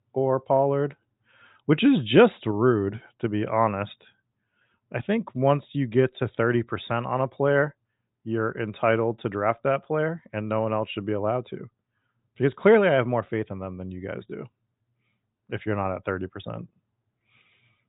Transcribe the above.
or Pollard, which is just rude, to be honest. I think once you get to 30% on a player, you're entitled to draft that player and no one else should be allowed to. Because clearly, I have more faith in them than you guys do if you're not at